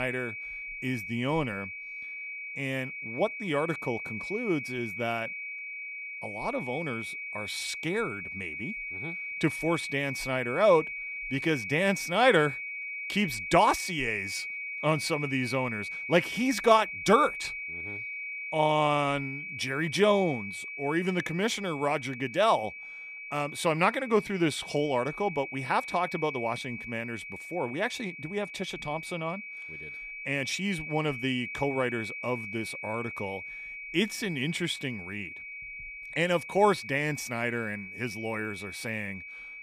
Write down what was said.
is the owner and what the article concludes is that a lot of owners are scared maybe mm-hmm. to force Dan Snyder out because Dan Snyder keeps dossiers on some of these owners like he's got dirt-hmm. On Jerry Jones or even the commissioner Roger Goodell, um, so I'm not going to go through this whole article. But we have talked about the Washington Commanders before. We actually do. We have Tisha Thompson on. We did, and she's one of the co-writers of this article. It's an interesting read, and of course Dan Snyder and his lawyers are saying